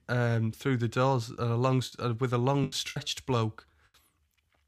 um, through the doors a long, uh, with a long stretched bloke,